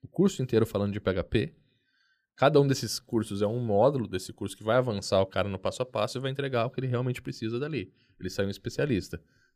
o curso inteiro falando de PHP, cada um desses cursos é um módulo desse curso que vai avançar o cara no passo a passo e vai entregar o que ele realmente precisa dali. Ele sai um especialista.